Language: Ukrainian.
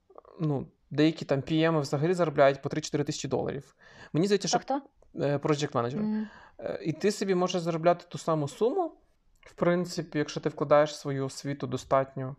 ну деякі там пієми взагалі заробляють по 3-4 тисячі доларів. Мені здається, що? Project-менеджер. І ти собі можеш заробляти ту саму суму, в принципі, якщо ти вкладаєш свою освіту достатньо